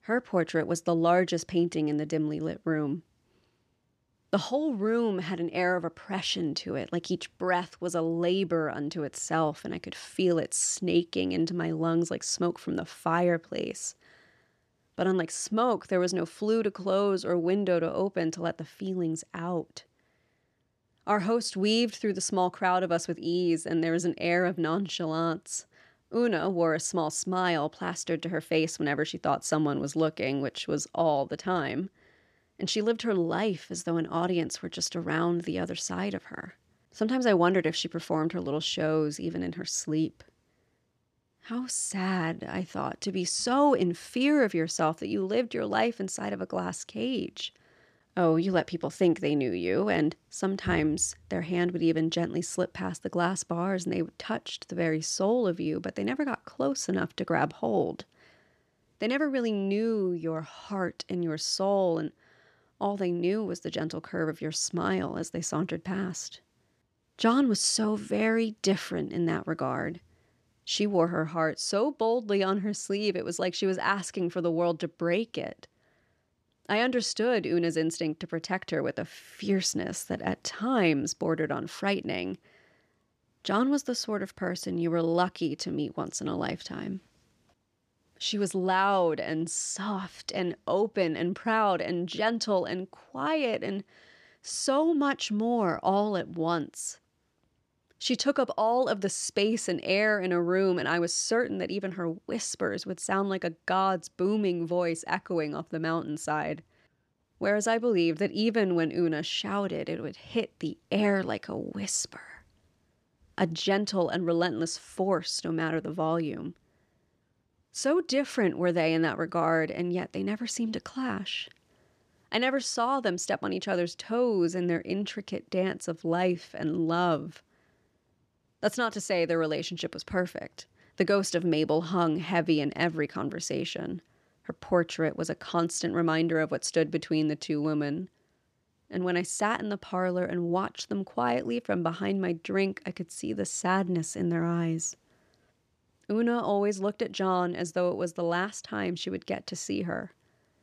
Her portrait was the largest painting in the dimly lit room. The whole room had an air of oppression to it, like each breath was a labor unto itself, and I could feel it snaking into my lungs like smoke from the fireplace. But unlike smoke, there was no flue to close or window to open to let the feelings out. Our host weaved through the small crowd of us with ease, and there was an air of nonchalance. Una wore a small smile plastered to her face whenever she thought someone was looking, which was all the time and she lived her life as though an audience were just around the other side of her sometimes i wondered if she performed her little shows even in her sleep how sad i thought to be so in fear of yourself that you lived your life inside of a glass cage. oh you let people think they knew you and sometimes their hand would even gently slip past the glass bars and they touched the very soul of you but they never got close enough to grab hold they never really knew your heart and your soul and. All they knew was the gentle curve of your smile as they sauntered past. John was so very different in that regard. She wore her heart so boldly on her sleeve, it was like she was asking for the world to break it. I understood Una's instinct to protect her with a fierceness that at times bordered on frightening. John was the sort of person you were lucky to meet once in a lifetime she was loud and soft and open and proud and gentle and quiet and so much more all at once she took up all of the space and air in a room and i was certain that even her whispers would sound like a god's booming voice echoing off the mountainside whereas i believed that even when una shouted it would hit the air like a whisper a gentle and relentless force no matter the volume so different were they in that regard, and yet they never seemed to clash. I never saw them step on each other's toes in their intricate dance of life and love. That's not to say their relationship was perfect. The ghost of Mabel hung heavy in every conversation. Her portrait was a constant reminder of what stood between the two women. And when I sat in the parlor and watched them quietly from behind my drink, I could see the sadness in their eyes. Una always looked at John as though it was the last time she would get to see her.